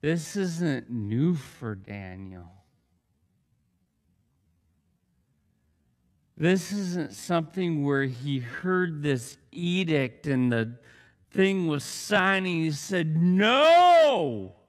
this isn't new for Daniel. This isn't something where he heard this edict and the thing was signing. He said, No,